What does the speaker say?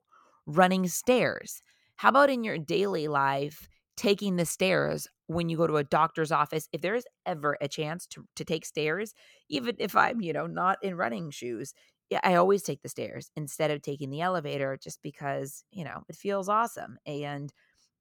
running stairs how about in your daily life taking the stairs when you go to a doctor's office if there is ever a chance to, to take stairs even if i'm you know not in running shoes i always take the stairs instead of taking the elevator just because you know it feels awesome and